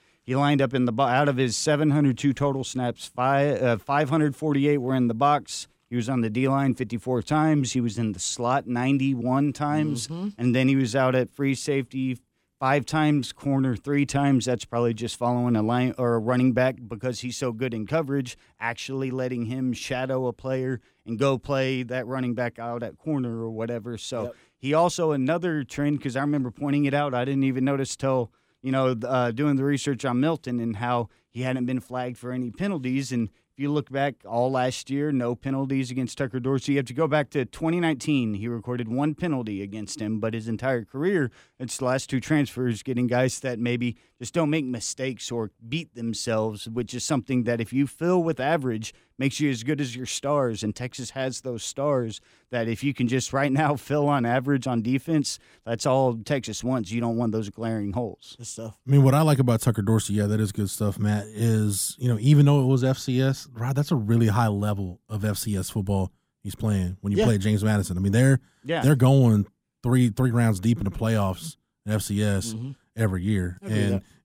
he lined up in the out of his 702 total snaps 5, uh, 548 were in the box he was on the d-line 54 times he was in the slot 91 times mm-hmm. and then he was out at free safety five times corner three times that's probably just following a line or a running back because he's so good in coverage actually letting him shadow a player and go play that running back out at corner or whatever so yep. he also another trend because I remember pointing it out I didn't even notice till you know uh, doing the research on Milton and how he hadn't been flagged for any penalties and if you look back all last year, no penalties against Tucker Dorsey. You have to go back to 2019. He recorded one penalty against him, but his entire career, it's the last two transfers getting guys that maybe. Just don't make mistakes or beat themselves, which is something that if you fill with average, makes you as good as your stars. And Texas has those stars that if you can just right now fill on average on defense, that's all Texas wants. You don't want those glaring holes. Stuff. I mean, what I like about Tucker Dorsey, yeah, that is good stuff, Matt. Is you know, even though it was FCS, right? that's a really high level of FCS football he's playing. When you yeah. play James Madison, I mean, they're yeah. they're going three three rounds deep in the playoffs in FCS. Mm-hmm. Every year. Every and